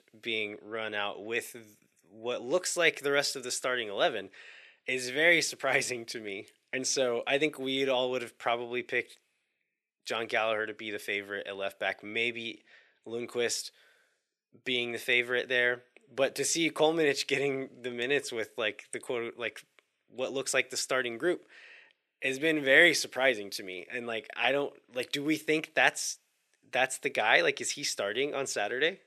being run out with what looks like the rest of the starting eleven is very surprising to me. And so I think we'd all would have probably picked John Gallagher to be the favorite at left back, maybe Lundqvist being the favorite there. But to see Kolminich getting the minutes with like the quote like what looks like the starting group has been very surprising to me, and like I don't like. Do we think that's that's the guy? Like, is he starting on Saturday?